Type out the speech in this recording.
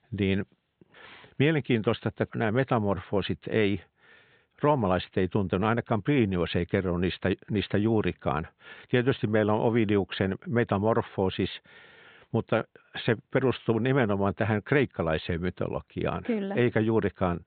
Niin mielenkiintoista, että nämä metamorfoosit ei, roomalaiset ei tuntenut, ainakaan Priinius ei kerro niistä, niistä, juurikaan. Tietysti meillä on Ovidiuksen metamorfoosis, mutta se perustuu nimenomaan tähän kreikkalaiseen mytologiaan, eikä juurikaan